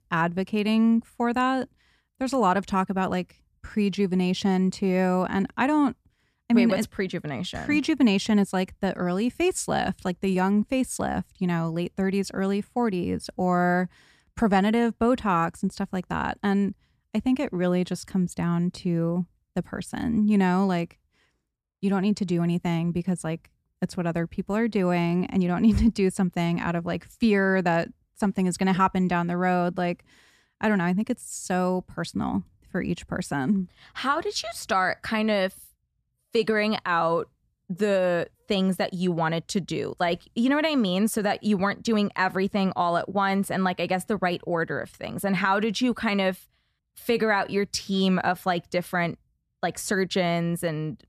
advocating for that. There's a lot of talk about like prejuvenation too. And I don't, I mean, Wait, what's prejuvenation? Prejuvenation is like the early facelift, like the young facelift, you know, late 30s, early 40s, or preventative Botox and stuff like that. And I think it really just comes down to the person, you know, like you don't need to do anything because like it's what other people are doing, and you don't need to do something out of like fear that something is gonna happen down the road. Like, I don't know. I think it's so personal for each person. How did you start kind of figuring out the things that you wanted to do like you know what i mean so that you weren't doing everything all at once and like i guess the right order of things and how did you kind of figure out your team of like different like surgeons and